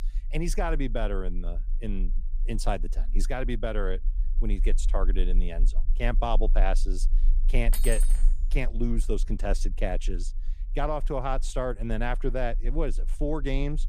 And he's got to be better in the in Inside the 10. He's got to be better at when he gets targeted in the end zone. Can't bobble passes, can't get, can't lose those contested catches. Got off to a hot start. And then after that, it was four games